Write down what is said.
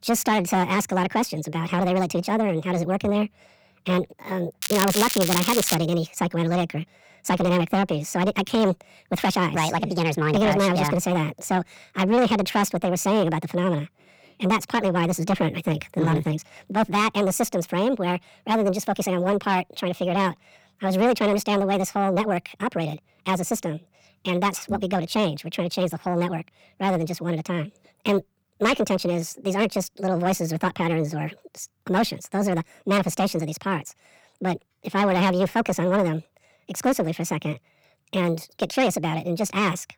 just started to ask a lot of questions about how do they relate to each other and how does it work in there and um, you know i was lucky that i hadn't studied any psychoanalytic or psychodynamic therapies so i, did, I came with fresh eyes. Right, like a beginner's mind. Beginner's mind, approach. I was yeah. just going to say that. So I really had to trust what they were saying about the phenomena. And that's partly why this is different, I think, than mm-hmm. a lot of things. Both that and the systems frame, where rather than just focusing on one part, trying to figure it out, I was really trying to understand the way this whole network operated as a system. And that's mm-hmm. what we go to change. We're trying to change the whole network rather than just one at a time. And my contention is these aren't just little voices or thought patterns or s- emotions. Those are the manifestations of these parts. But if I were to have you focus on one of them exclusively for a second and get curious about it and just ask,